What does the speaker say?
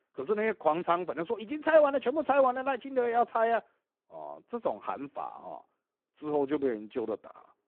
可是那些狂猖反正说已经拆完了，全部拆完了，赖清德也要拆啊哦，这种喊法哈、哦，之后就被人揪着打